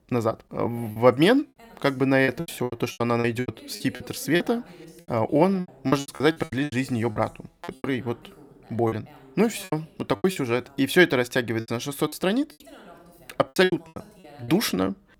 назад. В обмен, как бы на это все, то, что она найдет скипетр света, он, можно сказать, продлит жизнь ее брату, который вот болен. Ну и все, вот такой сюжет. И все это растягивается на 600 страниц. Абсолютно душно,